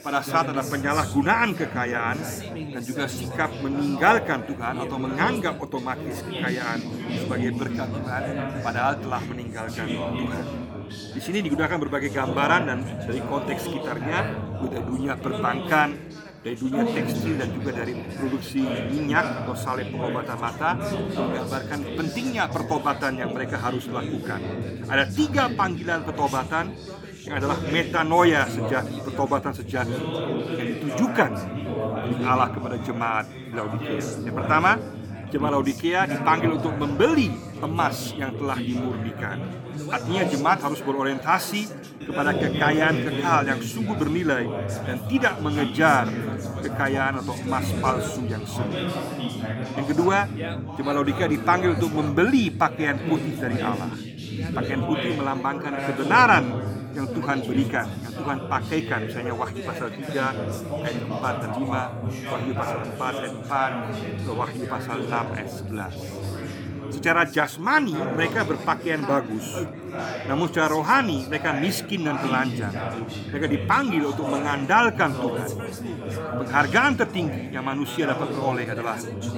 pada saat ada penyalahgunaan kekayaan dan juga sikap meninggalkan Tuhan atau menganggap otomatis kekayaan sebagai berkat Tuhan padahal telah meninggalkan Tuhan. Di sini digunakan berbagai gambaran dan dari konteks sekitarnya, juga dari dunia perbankan, dari dunia tekstil dan juga dari produksi minyak atau salep pengobatan mata untuk menggambarkan pentingnya pertobatan yang mereka harus lakukan. Ada tiga panggilan pertobatan. Yang adalah metanoia sejati, pertobatan sejati yang ditujukan oleh Allah kepada jemaat di Laodikia. Yang pertama, jemaat Laodikia dipanggil untuk membeli emas yang telah dimurnikan. Artinya jemaat harus berorientasi kepada kekayaan kekal yang sungguh bernilai dan tidak mengejar kekayaan atau emas palsu yang semu. Yang kedua, jemaat Laodikia dipanggil untuk membeli pakaian putih dari Allah. Pakaian putih melambangkan kebenaran yang Tuhan berikan, yang Tuhan pakaikan, misalnya wahyu pasal 3 ayat 4 dan 5, wahyu pasal 4 ayat 4 juga wahyu pasal 6 ayat 11. Secara jasmani mereka berpakaian bagus, namun secara rohani mereka miskin dan telanjang, mereka dipanggil untuk mengandalkan Tuhan. Penghargaan tertinggi yang manusia dapat peroleh adalah